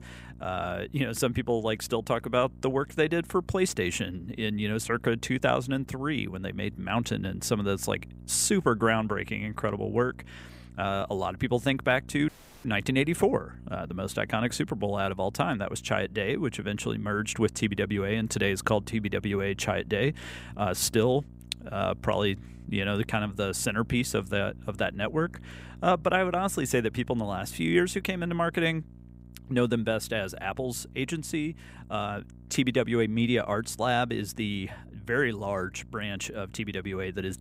Uh, you know, some people like still talk about the work they did for PlayStation in, you know, circa 2003 when they made Mountain and some of those like super groundbreaking, incredible work. Uh, a lot of people think back to 1984, uh, the most iconic Super Bowl ad of all time. That was Chiat Day, which eventually merged with TBWA and today is called TBWA Chiat Day. Uh, still, uh, probably. You know, the kind of the centerpiece of of that network. Uh, But I would honestly say that people in the last few years who came into marketing know them best as Apple's agency. Uh, TBWA Media Arts Lab is the very large branch of TBWA that is